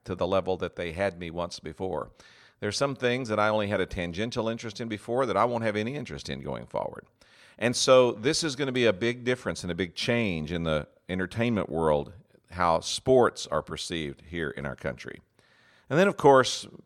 to the level that they had me once before. There's some things that I only had a tangential interest in before that I won't have any interest in going forward. And so this is going to be a big difference and a big change in the entertainment world how sports are perceived here in our country. And then of course,